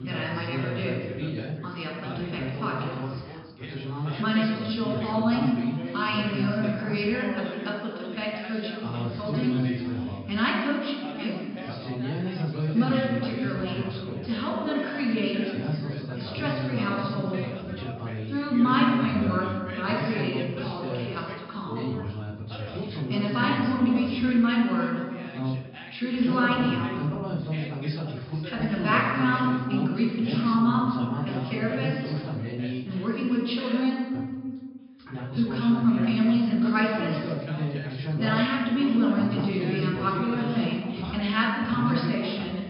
that I might ever do on the Uplift Effect podcast. My name is Jill Falling. I am the owner and creator of the Uplift Effect Coaching and Consulting, and I coach parents, mothers particularly, to help them create. A stress free household through my framework that I created called Chaos to Calm. And if I am going to be true to my word, true to who I am, having a background in grief and trauma as a therapist, and working with children who come from families in crisis, then I have to be willing to do the unpopular thing and have the conversation